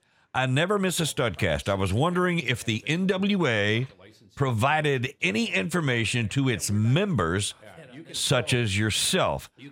"I never miss a studcast. I was wondering if the NWA provided any information to its members, such as yourself,